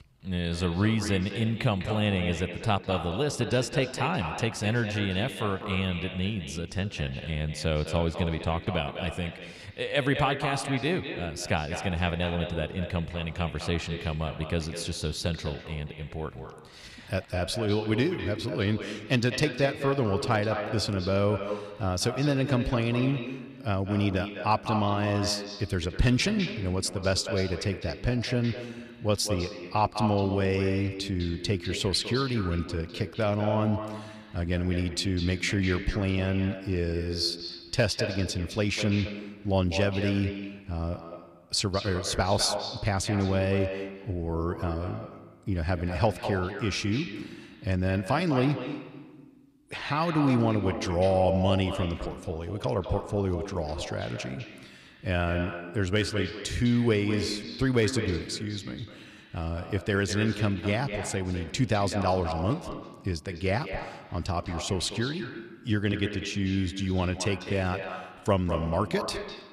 And there's a reason income planning is at the top of the list. It does take time, it takes energy and effort, and it needs attention. And so it's always going to be talked about. I think every podcast we do, uh, Scott, is going to have an element of that income planning conversation come up because it's just so central and important. That's absolutely what we do. Absolutely. And and to take that further, and we'll tie it up this in a bow. Uh, so, in that income planning, uh, we need to optimize if there's a pension. You know, what's the best way to take that pension? What's the optimal way to take your social security? When to kick that on? Again, we need to make sure your plan is tested against inflation, longevity, uh, sur- or spouse passing away, or, uh, you know, having a health care issue. And then finally, how do we want to withdraw money from the portfolio? We call it our portfolio withdrawal strategy. And there's basically two ways, three ways to do it, excuse me. Uh, if there is an income gap, let's say we need $2,000 a month is the gap on top of your Social Security. You're going to get to choose do you want to take that from the market?